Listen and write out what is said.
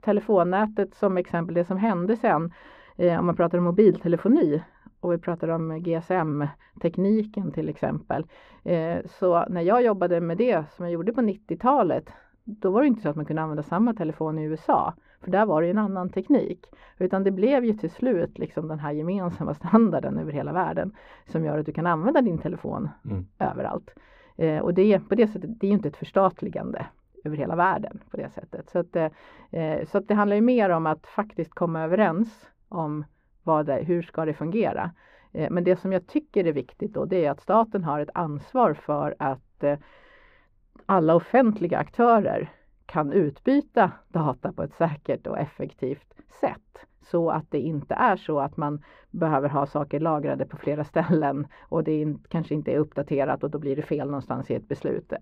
telefonnätet som exempel, det som hände sen, eh, om man pratar om mobiltelefoni och vi pratar om GSM-tekniken till exempel. Eh, så när jag jobbade med det som jag gjorde på 90-talet, då var det inte så att man kunde använda samma telefon i USA, för där var det en annan teknik. Utan det blev ju till slut liksom den här gemensamma standarden över hela världen som gör att du kan använda din telefon mm. överallt. Eh, och det på det sättet, det är ju inte ett förstatligande över hela världen på det sättet. Så, att, så att det handlar ju mer om att faktiskt komma överens om vad det, hur ska det fungera. Men det som jag tycker är viktigt då det är att staten har ett ansvar för att alla offentliga aktörer kan utbyta data på ett säkert och effektivt sätt. Så att det inte är så att man behöver ha saker lagrade på flera ställen och det kanske inte är uppdaterat och då blir det fel någonstans i ett beslut.